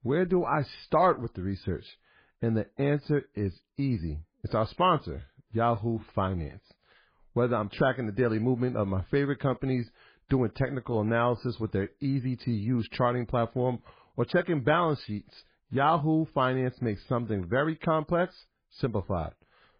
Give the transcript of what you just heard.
Where do I start with the research? And the answer is easy. It's our sponsor, Yahoo Finance. Whether I'm tracking the daily movement of my favorite companies, doing technical analysis with their easy to use charting platform, or checking balance sheets, Yahoo Finance makes something very complex, simplified.